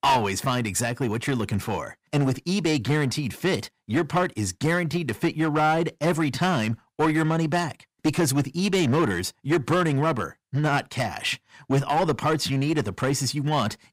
always find exactly what you're looking for. And with eBay Guaranteed Fit, your part is guaranteed to fit your ride every time or your money back. Because with eBay Motors, you're burning rubber, not cash. With all the parts you need at the prices you want,